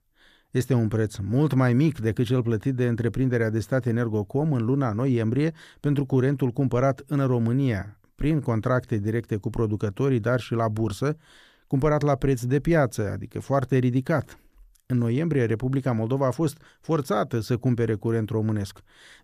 Este un preț mult mai mic decât cel plătit de întreprinderea de stat EnergoCom în luna noiembrie pentru curentul cumpărat în România, prin contracte directe cu producătorii, dar și la bursă, cumpărat la preț de piață, adică foarte ridicat în noiembrie, Republica Moldova a fost forțată să cumpere curent românesc.